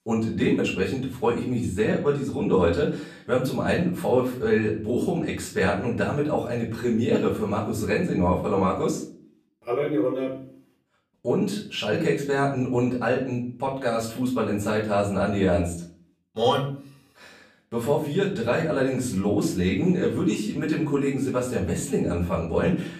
und dementsprechend freue ich mich sehr über diese Runde heute. Wir haben zum einen VfL Bochum Experten und damit auch eine Premiere für Markus Rensinghoff. Hallo Markus. Hallo in die Runde. Und Schalke Experten und alten Podcast Fußball in Zeithasen Andi Ernst. Moin. Bevor wir drei allerdings loslegen, würde ich mit dem Kollegen Sebastian Wessling anfangen wollen,